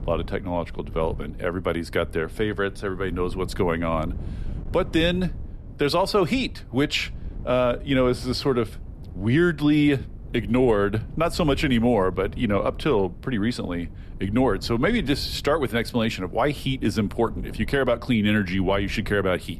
a lot of technological development. Everybody's got their favorites, everybody knows what's going on. But then there's also heat, which, uh, you know, is the sort of Weirdly ignored, not so much anymore, but you know, up till pretty recently, ignored. So, maybe just start with an explanation of why heat is important. If you care about clean energy, why you should care about